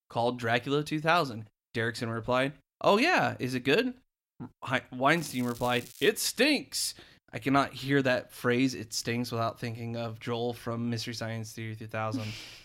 called Dracula 2000. Derrickson replied, Oh, yeah, is it good? Re- Weinstein replied, It stinks. I cannot hear that phrase, it stinks, without thinking of Joel from Mystery Science Theory 2000.